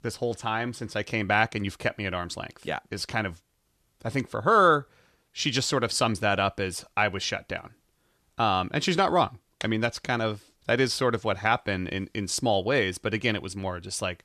This whole time since I came back and you've kept me at arm's length, yeah, is kind of. I think for her, she just sort of sums that up as I was shut down, um, and she's not wrong. I mean, that's kind of that is sort of what happened in in small ways. But again, it was more just like